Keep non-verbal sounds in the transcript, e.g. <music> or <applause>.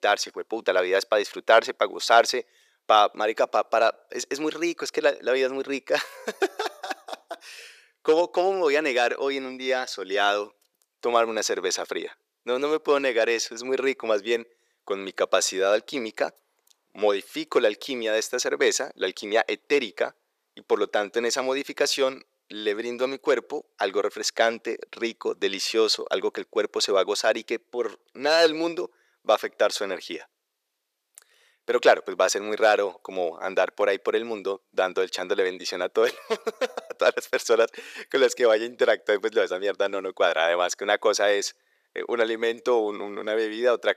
hijo de puta, la vida es para disfrutarse, para gozarse. Pa, Marica, pa, para, es, es muy rico, es que la, la vida es muy rica. <laughs> ¿Cómo, ¿Cómo me voy a negar hoy en un día soleado tomarme una cerveza fría? No, no me puedo negar eso, es muy rico. Más bien, con mi capacidad alquímica, modifico la alquimia de esta cerveza, la alquimia etérica, y por lo tanto, en esa modificación le brindo a mi cuerpo algo refrescante, rico, delicioso, algo que el cuerpo se va a gozar y que por nada del mundo va a afectar su energía pero claro pues va a ser muy raro como andar por ahí por el mundo dando el chando bendición a, todo el, a todas las personas con las que vaya a interactuar pues lo esa mierda no no cuadra además que una cosa es un alimento un, una bebida otra